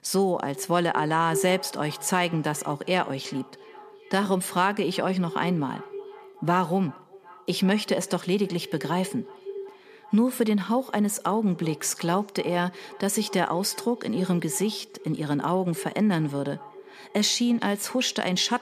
so als wolle Allah selbst euch zeigen, dass auch er euch liebt. Darum frage ich euch noch einmal. Warum? Ich möchte es doch lediglich begreifen. Nur für den Hauch eines Augenblicks glaubte er, dass sich der Ausdruck in ihrem Gesicht, in ihren Augen verändern würde. Es schien, als huschte ein